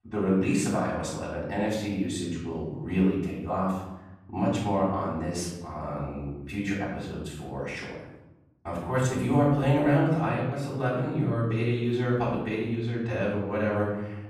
the release of iOS 11, NFC usage will really take off. Much more on this on future episodes for sure. Of course, if you are playing around with iOS 11, you're a beta user, a public beta user, dev, or whatever,